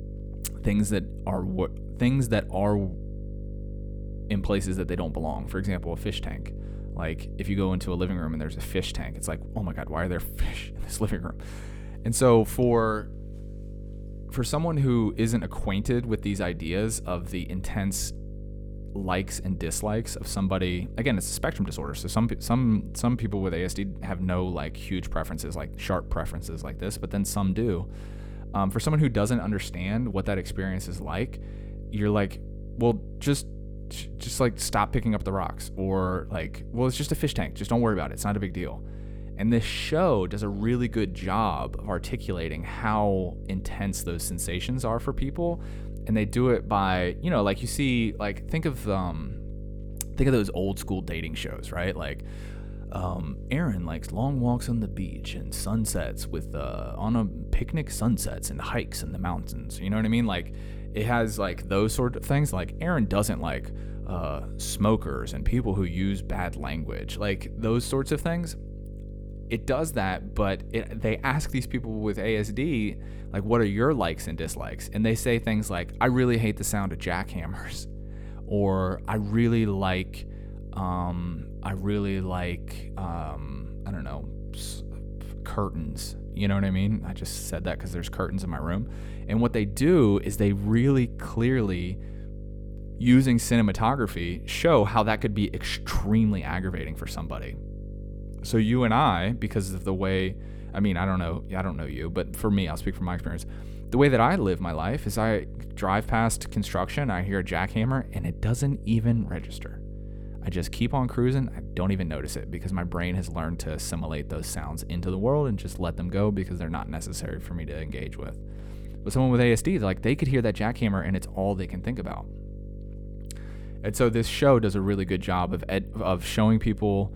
things that are things that are in places that they don't belong for example a fish tank like if you go into a living room and there's a fish tank it's like oh my god why are there fish in this living room and so for, for someone who isn't acquainted with these ideas of the intense likes and dislikes of somebody again it's a spectrum disorder so some some some people with ASD have no like huge preferences like sharp preferences like this but then some do um, for someone who doesn't understand what that experience is like you're like well just just like stop picking up the rocks or like well it's just a fish tank just don't worry about it it's not a big deal and this show does a really good job of articulating how intense those sensations are for people and they do it by you know like you see like think of um think of those old school dating shows right like um, Aaron likes long walks on the beach and sunsets with, uh, on a picnic, sunsets and hikes in the mountains. You know what I mean? Like, it has like those sort of things. Like, Aaron doesn't like uh, smokers and people who use bad language, like those sorts of things. It does that, but it, they ask these people with ASD, like, what are your likes and dislikes? And they say things like, I really hate the sound of jackhammers, or I really like um i really like um i don't know s- curtains you know what i mean i just said that cuz there's curtains in my room and what they do is they really clearly using cinematography show how that could be extremely aggravating for somebody so you and i because of the way i mean i don't know i don't know you but for me i'll speak from my experience the way that i live my life is i drive past construction i hear a jackhammer and it doesn't even register I just keep on cruising. I don't even notice it because my brain has learned to assimilate those sounds into the world and just let them go because they're not necessary for me to engage with. But someone with ASD, like they could hear that jackhammer and it's all they can think about. And so this show does a really good job of ed- of showing people